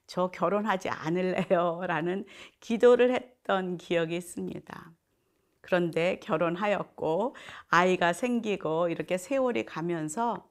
저 결혼하지 않을래요? 라는 기도를 했던 기억이 있습니다. 그런데 결혼하였고, 아이가 생기고, 이렇게 세월이 가면서